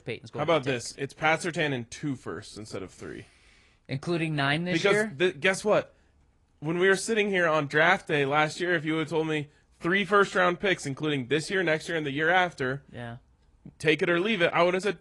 Payton's going to take. How about this? It's Pat Sertan in two firsts instead of three, including nine this because year. Because guess what? When we were sitting here on draft day last year, if you had told me three first round picks, including this year, next year, and the year after. Yeah. Take it or leave it, I would have said